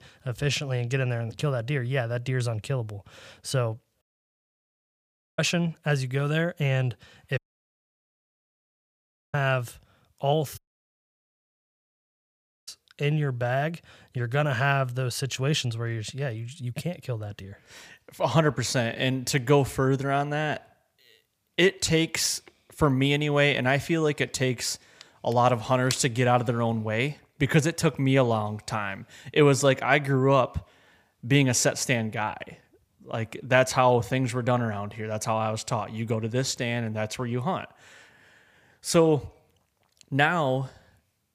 efficiently, and get in there and kill that deer, yeah, that deer is unkillable. So, progression as you go there. And if have all in your bag, you're going to have those situations where you're, just, yeah, you, you can't kill that deer. 100%. And to go further on that, it takes, for me anyway, and I feel like it takes a lot of hunters to get out of their own way because it took me a long time. It was like I grew up being a set stand guy like that's how things were done around here that's how i was taught you go to this stand and that's where you hunt so now